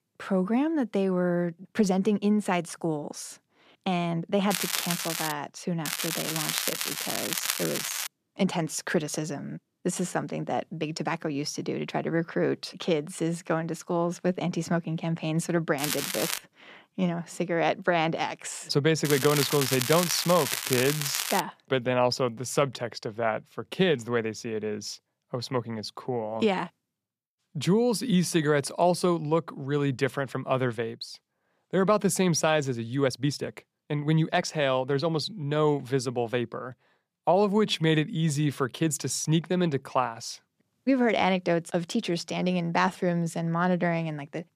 program that they were presenting inside schools, and they had to cancel that soon after they launched it because there was intense criticism. This is something that big tobacco used to do to try to recruit kids is go into schools with anti-smoking campaigns, sort of branded with, you know, cigarette brand X. So basically, go into schools and say, "Don't smoke, kids." Yeah. But then also the subtext of that for kids, the way they see it is. Oh, smoking is cool. Yeah. Jules e-cigarettes also look really different from other vapes. They're about the same size as a USB stick. And when you exhale, there's almost no visible vapor, all of which made it easy for kids to sneak them into class. We've heard anecdotes of teachers standing in bathrooms and monitoring and like the